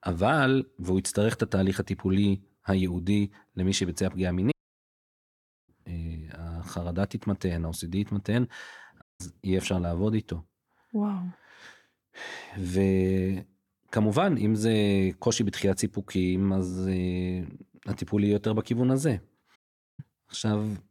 אבל, והוא יצטרך את התהליך הטיפולי הייעודי למי שביצע פגיעה מינית, החרדה תתמתן, ה-OCD יתמתן, אי אפשר לעבוד איתו. וואו. וכמובן אם זה קושי בתחיית סיפוקים אז אה, הטיפול יהיה יותר בכיוון הזה. עכשיו